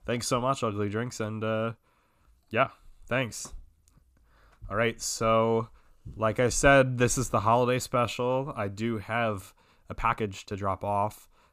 Thanks so much, Ugly Drinks. And, uh, yeah thanks all right so like i said this is the holiday special i do have a package to drop off